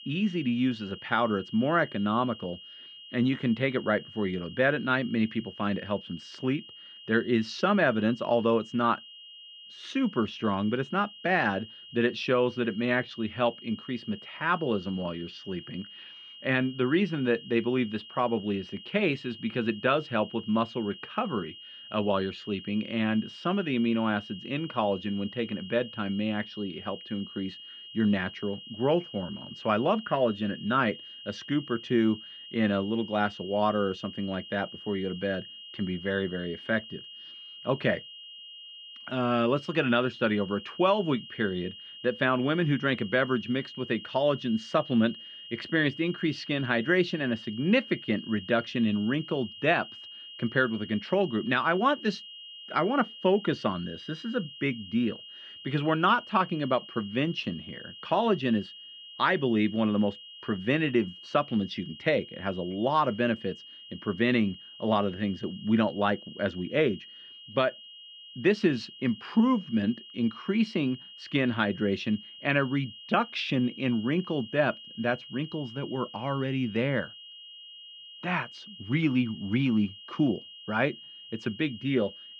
easy to use as a powder. It's more economical, and you can take it right before you go to bed at night. Many people find it helps them sleep. There is some evidence, although it's not super strong, but it's not bad that it shows that it may actually help increase metabolism while you're sleeping. And the reason that they believe this probably is the case is because it does help with muscle recovery uh, while you're sleeping. And some of the amino acids in collagen, when taken at bedtime, may actually help to increase your natural growth hormone. So I love collagen at night. A scoop or two in a little glass of water or something like that before you go to bed can be very, very effective. Okay. Uh, let's look at another study over a 12-week period that found women who drank a beverage mixed with a collagen supplement experienced increased skin hydration and a significant reduction in wrinkle depth compared with a control group now i want this i want to focus on this this is a big deal because we're not talking about prevention here collagen is i believe one of the most preventative supplements you can take it has a lot of benefits in preventing a lot of the things that we don't like as we age but this is improvement, increasing skin hydration and a reduction in wrinkle depth, that's wrinkles that were already there. That's really really cool, right? It's a big deal